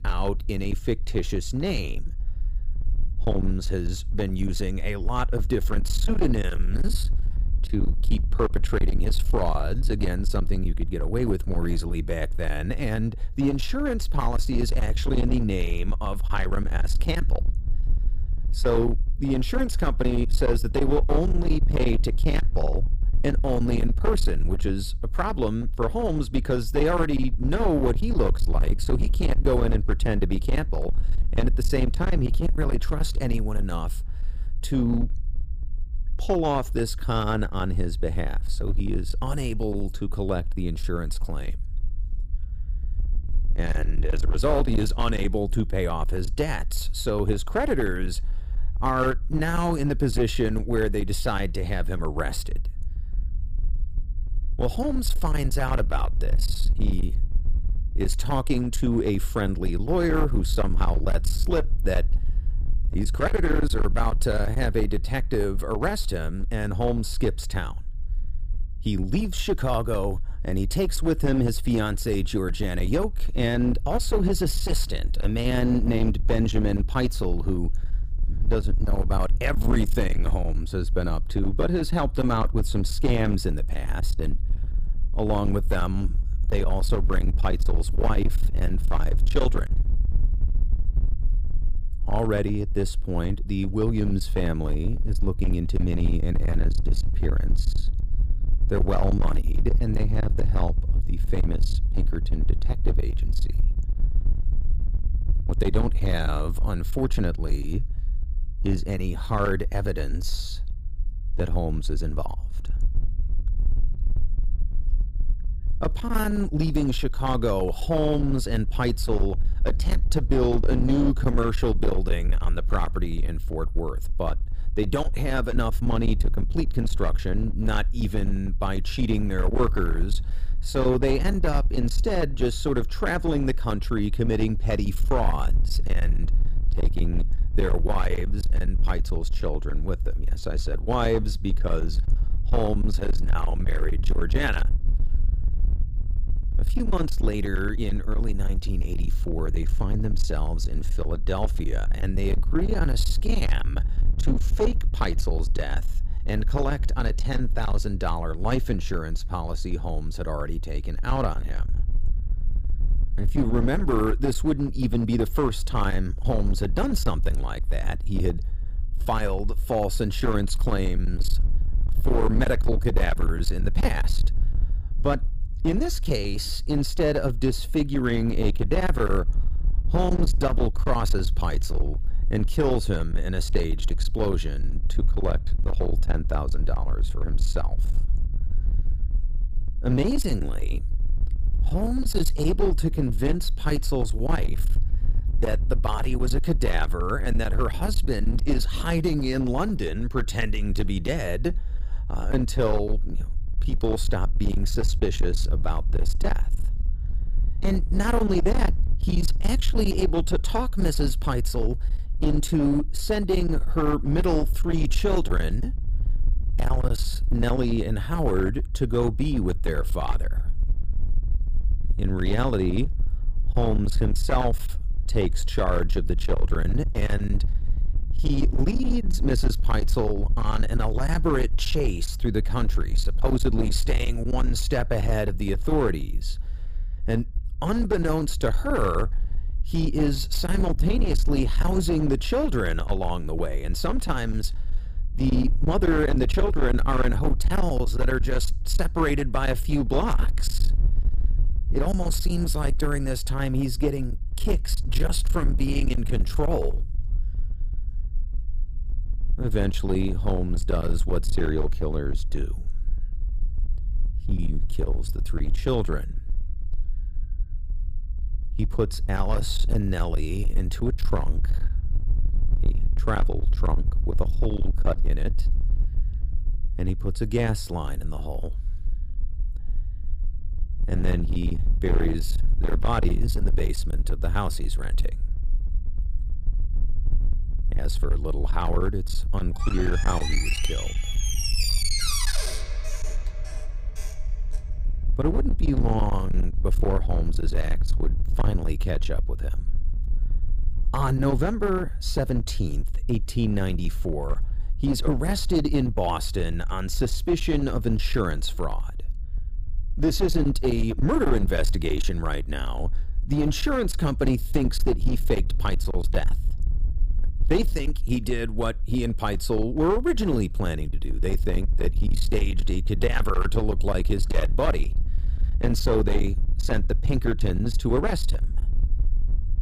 out in a fictitious name. Holmes has been using a lot of different pseudonyms to keep perpetrating his frauds. Again, something you could get away with more easily back then. And the insurance policy is actually in the name of Hiram S. Campbell. So the insurance company says that they will only pay to Campbell. And only in person, which is a problem for Holmes because they already know what he looks like. So he can't go in and pretend to be Campbell. And at the same time, he can't really trust anyone enough to pull off this con on his behalf. So he is unable to collect the insurance claim. And as a result, he is unable to pay off his debts. So his creditors are now in the position where they decide to have him arrested. Well, Holmes finds out about this. He is talking to a friendly lawyer who somehow lets slip that these creditors are about to have a detective arrest him and Holmes skips town. He leaves Chicago and he takes with him his fiancee, Georgiana Yoke, and also his assistant, a man named Benjamin Peitzel, who doesn't know about everything Holmes has been up to, but has helped him out with some scams in the past and Along with them, they also bring Peitzel's wife and five children. Already at this point, the Williams family is looking into Minnie and Anna's disappearance. They're well-moneyed, and they have the help of the famous Pinkerton Detective Agency. What they don't have, unfortunately, is any hard evidence that Holmes is involved. Upon leaving Chicago, Holmes and Peitzel attempt to build a new commercial building on the property in Fort Worth, but they don't have enough money to complete construction, not even by cheating their workers. So they end up instead just sort of traveling the country, committing petty frauds, and taking their wives and Peitzel's children with them. Yes, I said wives because Holmes has now married Georgiana. A few months later, in early 1984, they find themselves in Philadelphia and they agree on a scam to fake Peitzel's death and collect on a $10,000 life insurance policy Holmes had already taken out on him. If you remember, this wouldn't even be the first time Holmes had done something like that. He had filed false insurance claims for medical cadavers in the past. But in this case, instead of disfiguring a cadaver, Holmes double crosses Peitzel and kills him in a staged explosion to collect the whole $10,000 for himself. Amazingly, Holmes is able to convince Peitzel's wife that the body was a cadaver and that her husband is hiding in London pretending to be dead uh, until. You know, People stop being suspicious about this death. And not only that, he's actually able to talk Mrs. Peitzel into sending her middle three children, Alice, Nellie, and Howard, to go be with their father. In reality, Holmes himself takes charge of the children and. He leads Mrs. Peitzel on an elaborate chase through the country, supposedly staying one step ahead of the authorities. And unbeknownst to her, he is simultaneously housing the children along the way. And sometimes the mother and the children are in hotels that are just separated by a few blocks. It almost seems like during this time he's getting kicks just from being in control. Eventually, Holmes does what serial killers do. He kills the three children. He puts Alice and Nellie into a trunk, a travel trunk with a hole cut in it, and he puts a gas line in the hole. And then he buries their bodies in the basement of the house he's renting. As for Little Howard, it's unclear how he was killed. But it wouldn't be long before Holmes's acts would finally catch up with him. On November 17th, 1894, he's arrested in Boston on suspicion of insurance fraud. This isn't a murder investigation right now, the insurance company thinks that he faked Peitzel's death. They think he did what he and Peitzel were originally planning to do. They think that he staged a cadaver to look like his dead buddy. And so they sent the Pinkertons to arrest him.